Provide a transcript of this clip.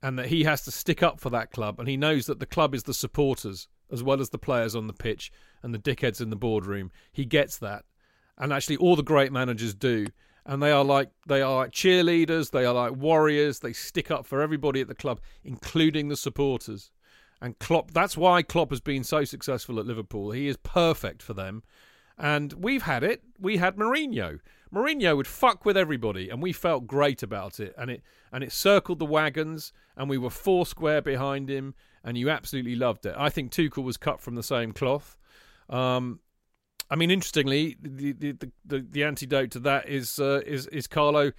and that he has to stick up for that club, and he knows that the club is the supporters as well as the players on the pitch and the dickheads in the boardroom. He gets that, and actually all the great managers do, and they are like they are like cheerleaders, they are like warriors, they stick up for everybody at the club, including the supporters. And Klopp, that's why Klopp has been so successful at Liverpool. He is perfect for them, and we've had it. We had Mourinho. Mourinho would fuck with everybody, and we felt great about it. And it and it circled the wagons, and we were four square behind him, and you absolutely loved it. I think Tuchel was cut from the same cloth. Um, I mean, interestingly, the the, the, the, the antidote to that is, uh, is is Carlo